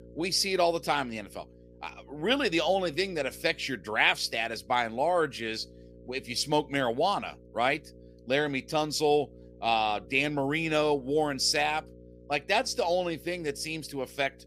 we see it all the time in the NFL. Uh, really, the only thing that affects your draft status by and large is if you smoke marijuana, right? Laramie Tunzel, uh, Dan Marino, Warren Sapp. Like, that's the only thing that seems to affect